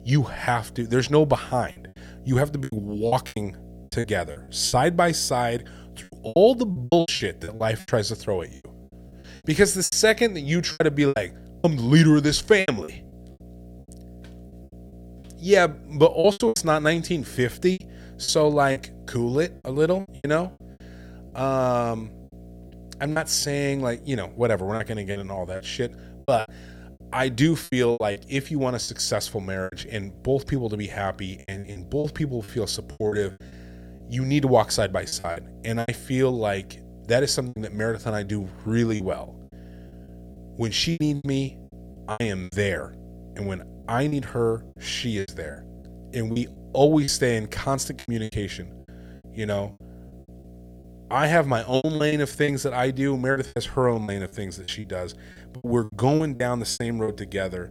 you have to. There's no behind. You have to be walking together side by side through all the bullshit that life tries to throw at you because the second that you try to be like I'm the leader of this family yeah but also it's not 1950 so like cool it a little you know um I'm not saying like you know whatever we're not going to get in all that shit but I do feel like if you want a successful marriage and both people to be happy and and both people feel supportive you need to walk side by side. And I feel like that is something that Meredith and I do really well. When she needs me, I am there. And when I need her, she is there. And we always stay in constant communication. You know, I have my own lane of things that I do, Meredith has her own lane of things that she does, but we're going down the same road together.